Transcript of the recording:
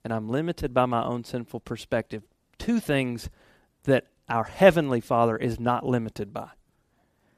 and I'm limited by my own sinful perspective. Two things that our Heavenly Father is not limited by.